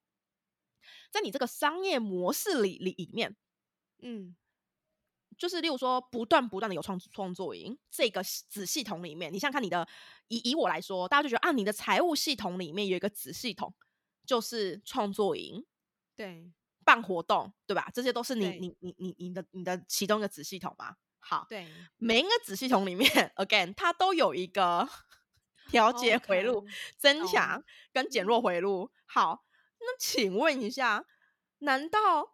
在你这个商业模式里里里面，嗯，就是例如说，不断不断的有创创作营这个子系统里面，你想想看，你的以以我来说，大家就觉得啊，你的财务系统里面有一个子系统，就是创作营，对，办活动，对吧？这些都是你你你你你的你的其中一个子系统嘛，好，对，每一个子系统里面，again，它都有一个 调节回路、okay、增强跟减弱回路，oh. 嗯、好。那请问一下，难道